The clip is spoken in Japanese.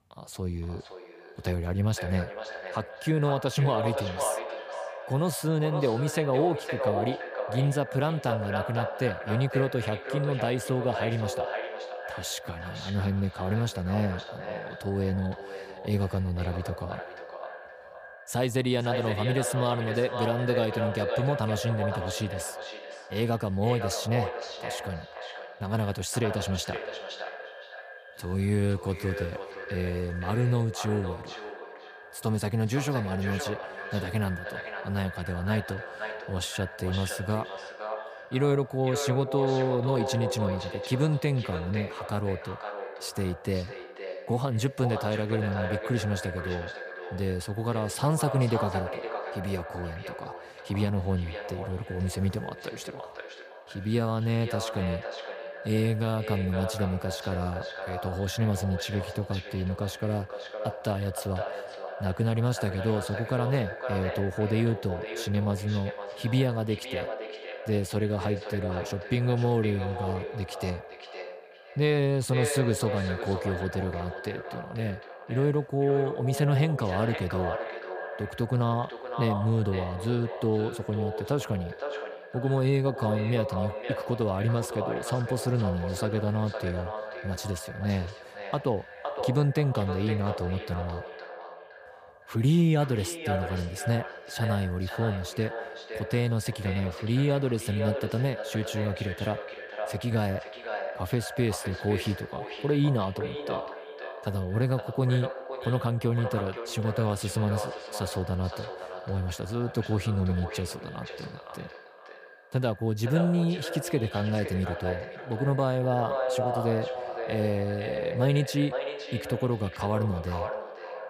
、そういうお便りありましたね。八級の私も歩いています。この数年でお店が大きく変わり、銀座プランタンがなくなって、ユニクロと百均のダイソーが入りました。確かに、あの辺で変わりましたね。あの、東映の映画館の並びとか。サイゼリアなどのファミレスもあるので、ブランド街とのギャップも楽しんでみてほしいです。映画館も多いですしね。確かに。長々と失礼いたしました。ということで、えー、丸の内ェル勤め先の住所が丸の内なだけなんだと華やかではないとおっしゃっていますがいろいろこう仕事の一日の中で気分転換をね図ろうとしていてご飯10分で平らげるのにはびっくりしましたけどでそこから散策に出かけると日比谷公園とか日比谷の方に行っていろいろこうお店見てもらったりしてる日比谷はね確かに映画館の街で昔から東方、えー、シネマス日劇とかっていう昔からあったやつはななくなりましたけどそこからね、えー、東方で言うとシネマズの日比谷ができてでそれが入ってるショッピングモールができてでそのすぐそばに高級ホテルがあってっていうのはねいろいろこうお店の変化はあるけど独特な、ね、ムードはずっとそこにあって確かに僕も映画館目当てに行くことはありますけど散歩するのによさげだなっていう街ですよね。あとと気分転換でいいなと思ったのはフリーアドレスっていうのがあるんですね。社内をリフォームして、固定の席がないフリーアドレスになったため、集中が切れたら、席替え、カフェスペースでコーヒーとか、これいいなと思って。ただ、俺がここに、この環境にいたら仕事が進まなさそうだなと思いました。ずっとコーヒー飲みに行っちゃいそうだなって思って。ただ、こう自分に引きつけて考えてみると、僕の場合は仕事で、えー、毎日行くところが変わるので、